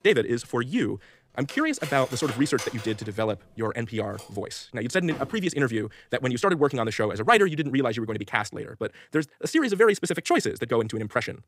David, is for you. I'm curious about the sort of research that you did to develop. Your NPR voice. Now, you'd said in a previous interview that when you started working on the show as a writer, you didn't realize you were going to be cast later. But there's a series of very specific choices that go into an impression